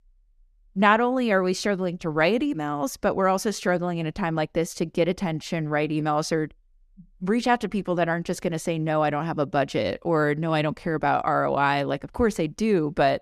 not only are we struggling to write emails, but we're also struggling in a time like this to get attention, write emails or reach out to people that aren't just going to say no i don't have a budget or no i don't care about roi like of course they do but